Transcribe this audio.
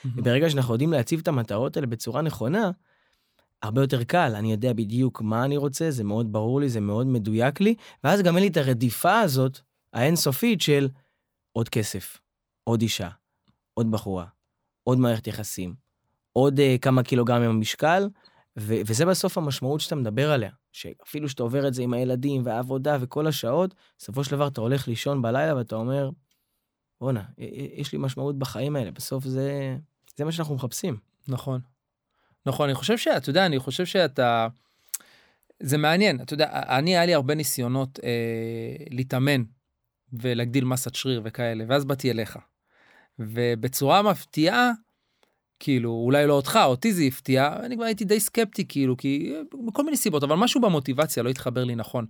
ברגע שאנחנו יודעים להציב את המטרות האלה בצורה נכונה, הרבה יותר קל, אני יודע בדיוק מה אני רוצה, זה מאוד ברור לי, זה מאוד מדויק לי, ואז גם אין לי את הרדיפה הזאת, האינסופית של עוד כסף, עוד אישה, עוד בחורה, עוד מערכת יחסים, עוד אה, כמה קילו גרם עם המשקל. ו- וזה בסוף המשמעות שאתה מדבר עליה, שאפילו שאתה עובר את זה עם הילדים והעבודה וכל השעות, בסופו של דבר אתה הולך לישון בלילה ואתה אומר, בואנה, יש לי משמעות בחיים האלה, בסוף זה, זה מה שאנחנו מחפשים. נכון. נכון, אני חושב שאתה יודע, אני חושב שאתה... זה מעניין, אתה יודע, אני, היה לי הרבה ניסיונות אה, להתאמן ולהגדיל מסת שריר וכאלה, ואז באתי אליך. ובצורה מפתיעה, כאילו אולי לא אותך אותי זה הפתיע אני כבר הייתי די סקפטי כאילו כי מכל מיני סיבות אבל משהו במוטיבציה לא התחבר לי נכון.